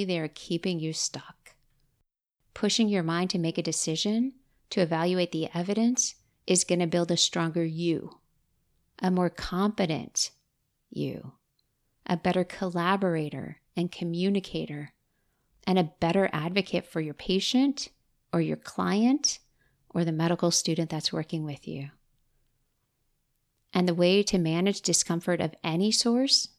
they are keeping you stuck. Pushing your mind to make a decision to evaluate the evidence is going to build a stronger you, a more competent you, a better collaborator and communicator, and a better advocate for your patient or your client or the medical student that's working with you. And the way to manage discomfort of any source,